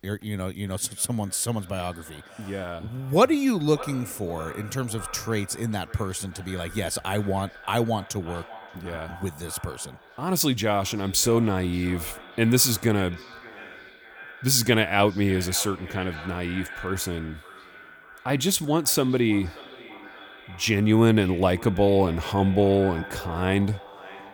or you know you know someone's someone's biography Yeah. What are you looking for in terms of traits in that person to be like yes I want I want to work Yeah. with this person. Honestly Josh, and I'm so naive and this is going to this is going to out me as a certain kind of naive person. I just want somebody genuine and likable and humble and kind